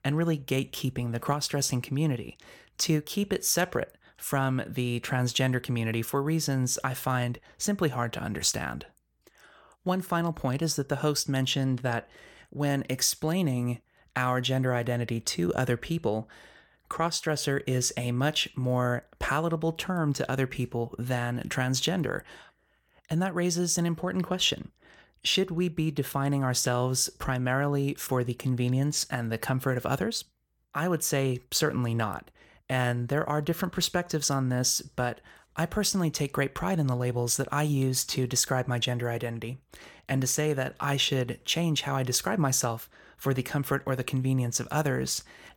and really gatekeeping the cross dressing community to keep it separate from the transgender community for reasons I find simply hard to understand. One final point is that the host mentioned that when explaining our gender identity to other people, Crossdresser is a much more palatable term to other people than transgender. And that raises an important question. Should we be defining ourselves primarily for the convenience and the comfort of others? I would say certainly not. And there are different perspectives on this, but I personally take great pride in the labels that I use to describe my gender identity. And to say that I should change how I describe myself. For the comfort or the convenience of others,